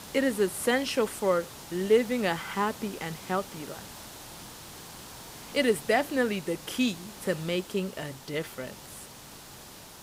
It is essential for living a happy and healthy life, it is definitely the key to making a difference.